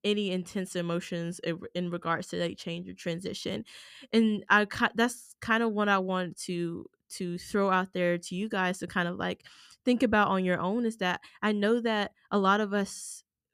any intense emotions in regards to like change or transition and I that's kind of what I want to to throw out there to you guys to kind of like think about on your own is that i know that a lot of us